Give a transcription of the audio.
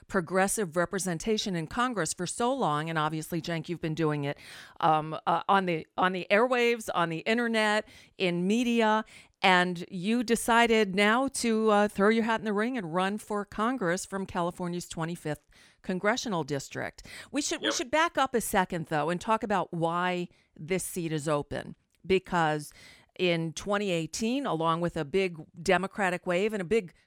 progressive representation in Congress for so long, and obviously, Jenk, you've been doing it um, uh, on the on the airwaves, on the internet, in media, and you decided now to uh, throw your hat in the ring and run for Congress from California's twenty-fifth congressional district. We should we should back up a second though and talk about why this seat is open because in 2018 along with a big democratic wave and a big